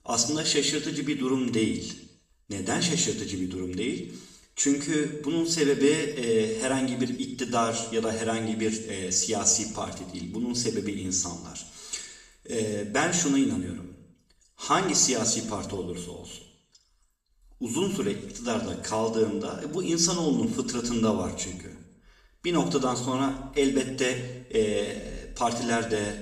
Aslında şaşırtıcı bir durum değil. Neden şaşırtıcı bir durum değil? Çünkü bunun sebebi e, herhangi bir iktidar ya da herhangi bir e, siyasi parti değil. Bunun sebebi insanlar. E, ben şuna inanıyorum. Hangi siyasi parti olursa olsun uzun süre iktidarda kaldığında e, bu insanoğlunun fıtratında var çünkü. Bir noktadan sonra elbette e, partilerde